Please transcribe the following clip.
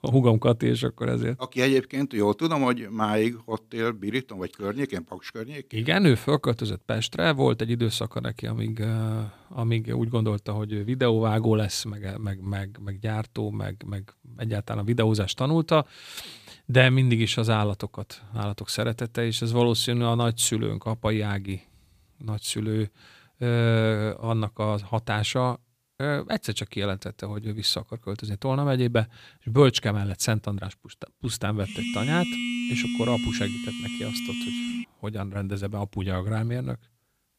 A hugom Kati, és akkor ezért. Aki egyébként, jól tudom, hogy máig ott él Biriton, vagy környékén, Paks környékén. Igen, ő fölköltözött Pestre, volt egy időszaka neki, amíg, amíg úgy gondolta, hogy videóvágó lesz, meg meg, meg, meg, gyártó, meg, meg egyáltalán a videózást tanulta de mindig is az állatokat, állatok szeretete, és ez valószínű a nagyszülőnk, szülőnk ági nagyszülő szülő annak a hatása. Ö, egyszer csak kijelentette, hogy ő vissza akar költözni Tolna megyébe, és Bölcske mellett Szent András pusztán, pusztán vett egy tanyát, és akkor apu segített neki azt hogy hogyan rendeze be apu a grámérnök,